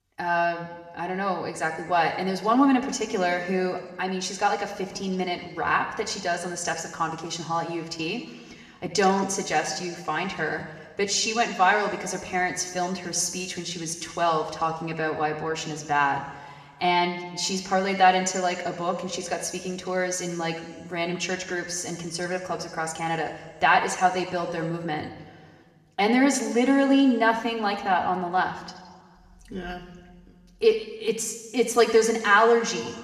Uh, I don't know exactly what. And there's one woman in particular who, I mean, she's got like a 15 minute rap that she does on the steps of Convocation Hall at U of T. I don't suggest you find her, but she went viral because her parents filmed her speech when she was twelve talking about why abortion is bad. And she's parlayed that into like a book and she's got speaking tours in like random church groups and conservative clubs across Canada. That is how they build their movement. And there is literally nothing like that on the left. Yeah. It, it's it's like there's an allergy